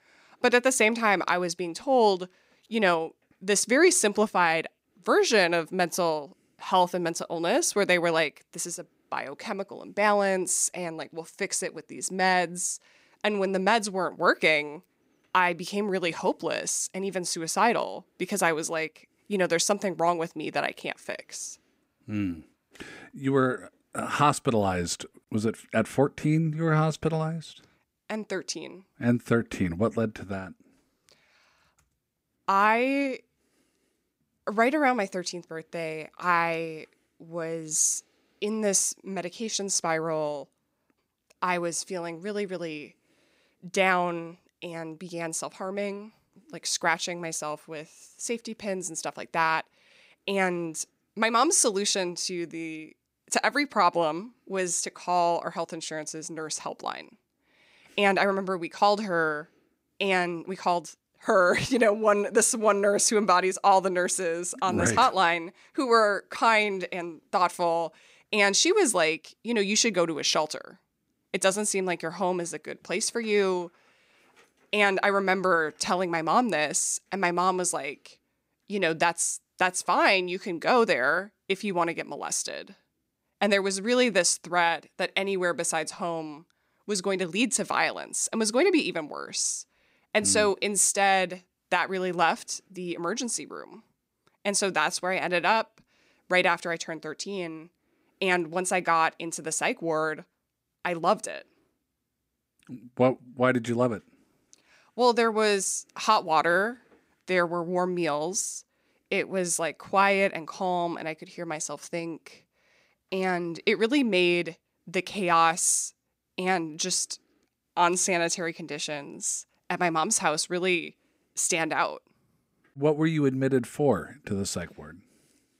but at the same time i was being told you know this very simplified version of mental health and mental illness where they were like this is a Biochemical imbalance, and like, we'll fix it with these meds. And when the meds weren't working, I became really hopeless and even suicidal because I was like, you know, there's something wrong with me that I can't fix. Mm. You were hospitalized. Was it at 14 you were hospitalized? And 13. And 13. What led to that? I, right around my 13th birthday, I was in this medication spiral i was feeling really really down and began self-harming like scratching myself with safety pins and stuff like that and my mom's solution to the to every problem was to call our health insurance's nurse helpline and i remember we called her and we called her you know one this one nurse who embodies all the nurses on right. this hotline who were kind and thoughtful and she was like, you know, you should go to a shelter. It doesn't seem like your home is a good place for you. And I remember telling my mom this, and my mom was like, you know, that's that's fine, you can go there if you want to get molested. And there was really this threat that anywhere besides home was going to lead to violence and was going to be even worse. And mm-hmm. so instead, that really left the emergency room. And so that's where I ended up right after I turned 13. And once I got into the psych ward, I loved it. Well, why did you love it? Well, there was hot water. There were warm meals. It was like quiet and calm, and I could hear myself think. And it really made the chaos and just unsanitary conditions at my mom's house really stand out. What were you admitted for to the psych ward?